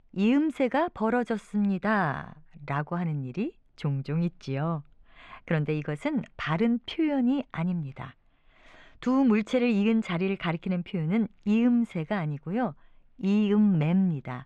이음새가 벌어졌습니다라고 하는 일이 종종 있지요. 그런데 이것은 바른 표현이 아닙니다. 두 물체를 이은 자리를 가리키는 표현은 이음새가 아니고요. 이음매입니다.